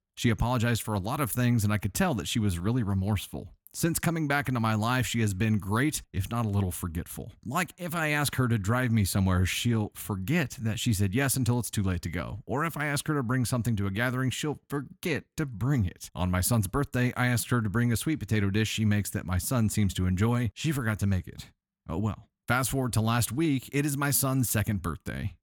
She apologized for a lot of things, and I could tell that she was really remorseful. Since coming back into my life, she has been great, if not a little forgetful. Like, if I ask her to drive me somewhere, she'll forget that she said yes until it's too late to go. Or if I ask her to bring something to a gathering, she'll forget to bring it. On my son's birthday, I asked her to bring a sweet potato dish she makes that my son seems to enjoy. She forgot to make it. Oh well. Fast forward to last week, it is my son's second birthday,